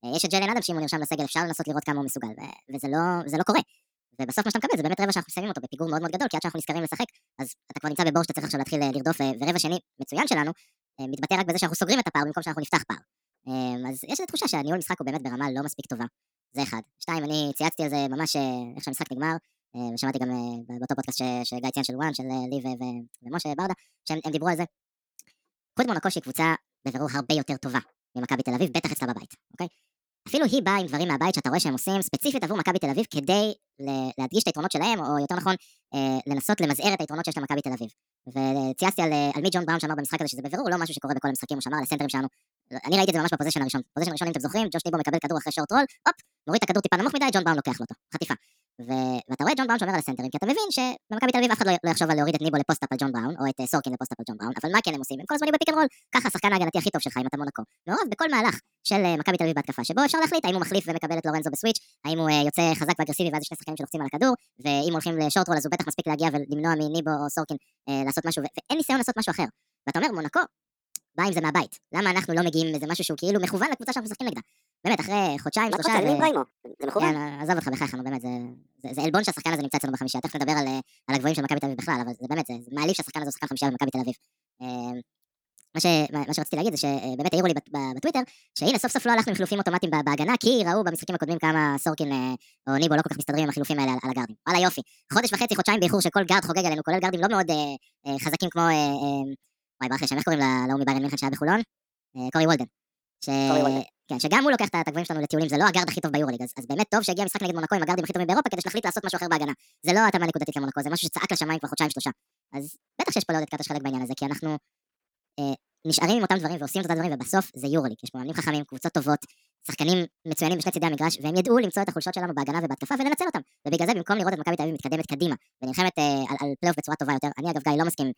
יש את ג'לן אדם שאם הוא נרשם לסגל אפשר לנסות לראות כמה הוא מסוגל, ו... וזה לא זה לא קורה. ובסוף מה שאתה מקבל זה באמת רבע שאנחנו מסיימים אותו בפיגור מאוד מאוד גדול, כי עד שאנחנו נזכרים לשחק, אז אתה כבר נמצא בבור שאתה צריך עכשיו להתחיל ל- לרדוף, ורבע שני, מצוין שלנו, מתבטא רק בזה שאנחנו סוגרים את הפער במקום שאנחנו נפתח פער. אז יש איזו תחושה שהניהול משחק הוא באמת ברמה לא מספיק טובה. זה אחד. שתיים, אני צייצתי על זה ממש איך שהמשחק נגמר, ושמעתי גם באותו פודקאסט ש, שגיא ציין של וואן, של לי ו, ו, ו, ומשה ברדה, שהם דיברו על זה. חוטמון הקושי קבוצה בבירור הרבה יותר טובה. ממכבי תל אביב, בטח אצלה בבית, אוקיי? אפילו היא באה עם דברים מהבית שאתה רואה שהם עושים, ספציפית עבור מכבי תל אביב, כדי להדגיש את היתרונות שלהם, או יותר נכון, לנסות למזער את היתרונות שיש למכבי תל אביב. וצייצתי על, על מי ג'ון בראון שאמר במשחק הזה, שזה בבירור, לא משהו שקורה בכל המשחקים, הוא שאמר על הסנטרים שלנו. אני ראיתי את זה ממש בפוזיישן הראשון. פוזיישן הראשון, אם אתם זוכרים, ג'וש ניבו מקבל כדור אחרי שורט רול, הופ! מוריד את הכדור טיפה נמוך מדי, ג'ון בראון לוקח לו אותו. חטיפה. ו, ואתה רואה את ג'ון בראון שומר על הסנטרים, כי אתה מבין שבמכבי תל אביב אף אחד לא, לא יחשוב על להוריד את ניבו לפוסט-אפ על ג'ון בראון, או את uh, סורקין לפוסט-אפ על ג'ון בראון, אבל מה כן הם עושים? הם כל הזמן יהיו בפיק אנד רול, ככה השחקן ההגנתי הכי טוב שלך אם אתה מונקו. מעורב בכל מהלך של uh, מכבי תל אביב בהתקפה, שבו אפשר להחליט האם הוא מחליף ומקבל את לורנזו בסוויץ', האם הוא יוצא חזק ואגרסיבי ואז יש שני שחקנים שלוחצים על הכדור ואם הולכים לשורט רול, אז הוא בטח מספיק להגיע ולמנוע מניבו או סורקין לעשות משהו ואין ניסיון לעשות משהו אחר. ואתה אומר מונקו בא עם זה מהבית. למה אנחנו לא מגיעים איזה משהו שהוא כאילו מכוון לקבוצה שאנחנו משחקים נגדה? באמת אחרי חודשיים שלושה. מה אתה רוצה? אני מבין פריימו. זה מכוון. כן, עזוב אותך בחייך נו באמת זה זה זה עלבון שהשחקן הזה נמצא אצלנו בחמישייה תכף נדבר על. על הגבוהים של מכבי תל אביב בכלל, אבל זה באמת, זה, זה מעליב שהשחקן הזה הוא שחקן חמישייה במכבי תל אביב. Uh, מה, מה, מה שרציתי להגיד זה שבאמת uh, העירו לי בט, בטוויטר, שהנה סוף סוף לא הלכנו עם חילופים אוטומטיים בה, בהגנה, כי ראו במשחקים הקודמים כמה סורקין uh, או ניבו לא כל כך מסתדרים עם החילופים האלה על, על הגארדים. ואללה על יופי, חודש וחצי, חודשיים באיחור שכל גארד חוגג עלינו, כולל גארדים לא מאוד uh, uh, uh, חזקים כמו... Uh, uh, וואי, ברח לי שם, איך קוראים לה, לאומי ביירן מינכן שהיה בחולון? קורי וולדן. קורי וולדן. כן, שגם הוא לוקח את הגבוהים שלנו לטיולים, זה לא הגארד הכי טוב ביורוליג, אז באמת טוב שהגיע משחק נגד מונקו עם הגארדים הכי טובים באירופה, כדי שנחליט לעשות משהו אחר בהגנה. זה לא התאמה נקודתית למונקו, זה משהו שצעק לשמיים כבר חודשיים-שלושה. אז בטח שיש פה לעודד קטש חלק בעניין הזה, כי אנחנו... נשארים עם אותם דברים ועושים את אותם דברים ובסוף זה יורו ליג יש פה מאמנים חכמים קבוצות טובות שחקנים מצוינים בשני צידי המגרש והם ידעו למצוא את החולשות שלנו בהגנה ובהתקפה ולנצל אותם ובגלל זה במקום לראות את מכבי תל אביב מתקדמת קדימה ונלחמת אה, על, על פלי אוף בצורה טובה יותר אני אגב גיא לא מסכים